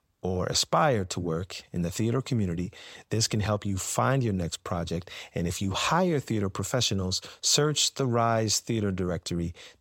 or aspire to work in the theater community, this can help you find your next project. And if you hire theater professionals, search the Rise Theater directory